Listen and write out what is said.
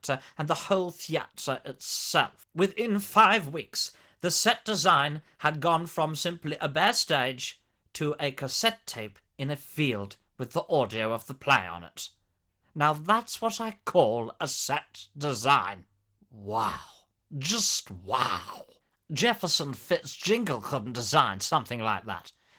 and the whole theatre itself. Within five weeks, the set design had gone from simply a bare stage to a cassette tape in a field with the audio of the play on it. Now, that's what I call a set design. Wow. Just wow. Jefferson Fitzjingle couldn't design something like that.